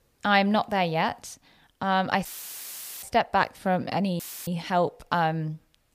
I am not there yet. Um, I stepped back from any help, a